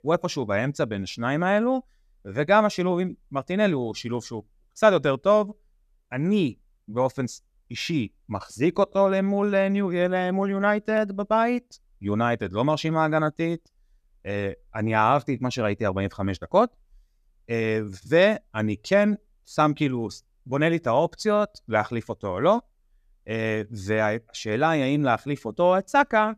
הוא איפשהו באמצע בין שניים האלו. וגם השילוב עם מרטינלי הוא שילוב שהוא קצת יותר טוב. אני באופן אישי מחזיק אותו למול יונייטד בבית. יונייטד לא מרשימה הגנתית. Uh, אני אהבתי את מה שראיתי 45 דקות, uh, ואני כן שם כאילו, בונה לי את האופציות להחליף אותו או לא, uh, והשאלה היא האם להחליף אותו או את סאקה,